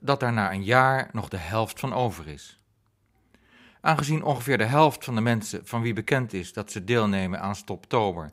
dat er na een jaar nog de helft van over is. Aangezien ongeveer de helft van de mensen van wie bekend is dat ze deelnemen aan stoptober